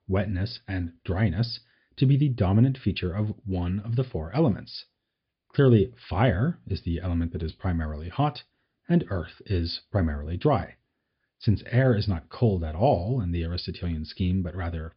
wetness, and dryness, to be the dominant feature of one of the four elements. Clearly, fire is the element that is primarily hot, and earth is primarily dry. Since air is not cold at all in the Aristotelian scheme, but rather